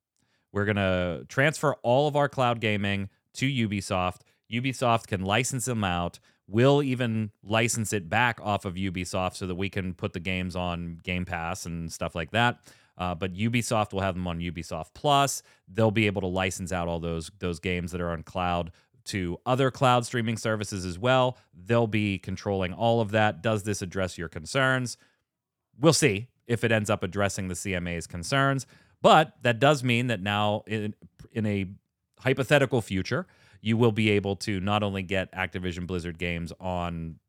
We're gonna transfer all of our cloud gaming to Ubisoft. Ubisoft can license them out. We'll even license it back off of Ubisoft so that we can put the games on Game Pass and stuff like that. Uh, but Ubisoft will have them on Ubisoft Plus. They'll be able to license out all those, those games that are on cloud to other cloud streaming services as well. They'll be controlling all of that. Does this address your concerns? We'll see if it ends up addressing the CMA's concerns, but that does mean that now in in a hypothetical future, you will be able to not only get Activision Blizzard games on,